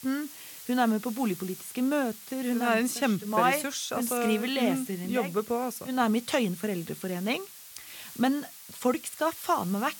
hun er med på boligpolitiske møter. Hun, hun er en 4. kjemperessurs. Hun altså, skriver leserinnlegg. Hun innlegg. jobber på. Altså. Hun er med i Tøyen foreldreforening. Men folk skal faen meg være